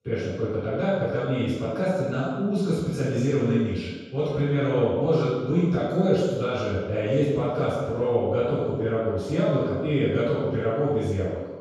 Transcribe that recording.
только тогда, когда в ней есть подкасты на узкоспециализированной нише. Вот, к примеру, может быть такое, что даже есть подкаст про готовку пирогов с яблоком и готовку пирогов без яблок.